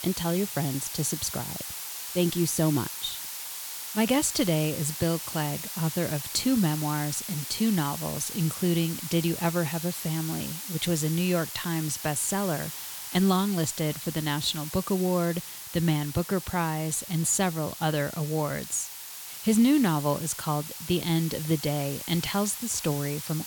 and tell your friends to subscribe. Thank you so much. My guest today is Bill Clegg, author of two memoirs and two novels, including Did You Ever Have a Family, which was a New York Times bestseller and longlisted for the National Book Award, the Man Booker Prize, and several other awards. His new novel is called The End of the Day and tells the story from